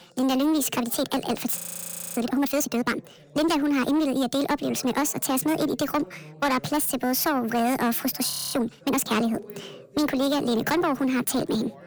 Linda Lyngvis graviditet alt, alt for tidligt, og hun måtte føde sit døde barn. Linda, hun har indvillet i at dele oplevelsen med os og tage os med ind i det rum, hvor der er plads til både sorg, vrede og frustration, men også kærlighed. Min kollega Lene Grønborg, hun har talt med hende.